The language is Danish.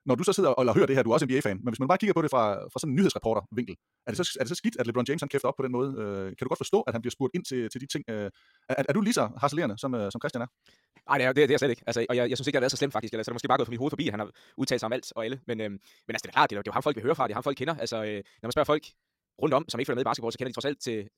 Når du så sidder eller hører det her, du er også NBA-fan, men hvis man bare kigger på det fra, fra sådan en nyhedsreporter vinkel, er det så mm. er det så skidt, at LeBron James han kæfter op på den måde? Øh, kan du godt forstå, at han bliver spurgt ind til til de ting? Øh, er, er, er du lige så hasselerende, som, øh, som Christian er? Nej, det er, det er jeg slet ikke. Altså, og jeg, jeg synes ikke, det har været så slemt, faktisk. Lad, så er det måske bare gået for mit hoved forbi, at han har udtalt sig om alt og alle. Men, øhm, men altså, det er da klart, det er, det er jo ham, folk vil høre fra. Det er ham, folk kender. Altså, øh, når man spørger folk rundt om, som ikke følger med i basketball, så kender de trods alt til